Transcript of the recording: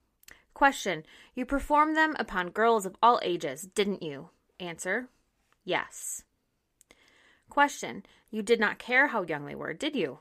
Question: You performed them upon girls of all ages, didn't you? Answer: Yes. Question: You did not care how young they were, did you?